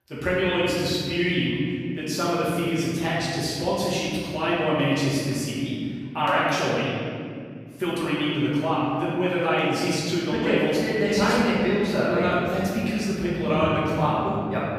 the premier league's disputing that some of the figures attached to sponsorships claimed by Manchester City are actually filtering into the club. That whether they exist to the but levels, they're, they're this paying is, their bills though. No, e. no, but that's because the people that mm. own the club, yep.